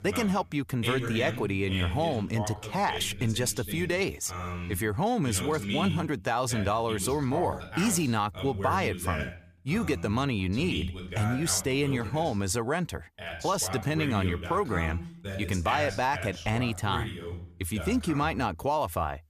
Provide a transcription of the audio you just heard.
they can help you convert the equity in your home into cash in just a few days if your home is worth $100000 or more Knock will buy it from you you get the money you need and you stay in your home as a renter plus depending on your program you can buy it back at any time if you think you might not qualify